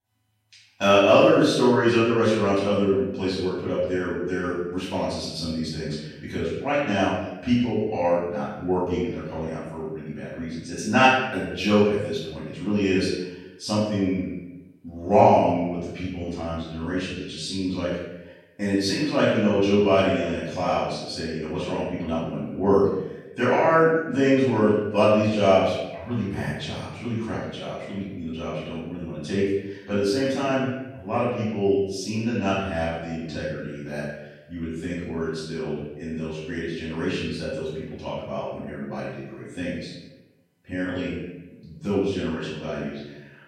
uh, other stories, other restaurants, other places where it put up their their responses to some of these things, because right now people are not working and they're calling out for really bad reasons. It's not a joke at this point. It really is something wrong with the people in times and generations. It just seems like and it seems like, you know, Joe Biden yelling at clouds saying, you know, what's wrong? With people not wanting to work. There are things where a lot of these jobs really bad jobs really crappy jobs really you know jobs you don't really want to take but at the same time a lot of people seem to not have the integrity that you would think were instilled in those greatest generations that those people talk about when everybody did great things apparently those generational values